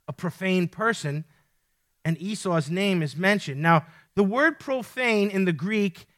a profane person and esau's name is mentioned now the word profane in the greek